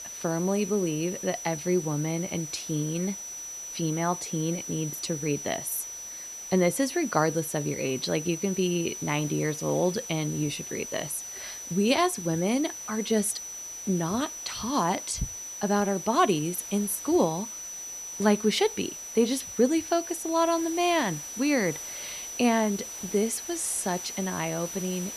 firmly believe that every woman and teen, female teen needs to read this. And this is regardless of your age. Like you can be 90 years old and you should read this. We as women are just not taught about our bodies in school like we should be. They just really focus a lot on the man. Weird. And this was such an eye opening,